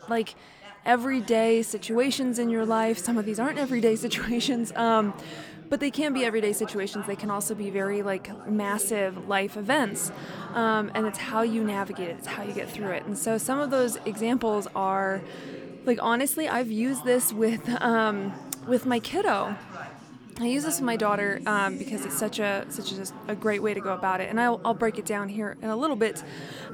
like Everyday situations in your life. Some of these aren't everyday situations, um, but they can be everyday situations. They can also be very, like, massive life events. Um, and it's how you navigate it, it's how you get through it. And so, some of those examples are like, honestly, I've used this with, um, with my kiddo. I use this with my daughter um, because it's such a such a, just a great way to go about it and I'll, I'll break it down here in a little bit